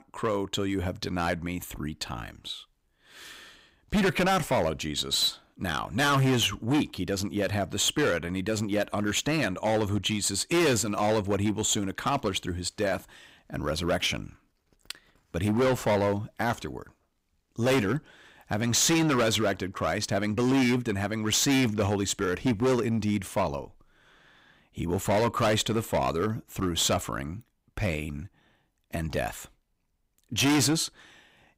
crow till you have denied me three times. Peter cannot follow Jesus now now he is weak he doesn't yet have the spirit and he doesn't yet understand all of who jesus is and all of what he will soon accomplish through his death and resurrection but he will follow afterward later having seen the resurrected christ having believed and having received the holy spirit he will indeed follow he will follow christ to the father through suffering pain and death jesus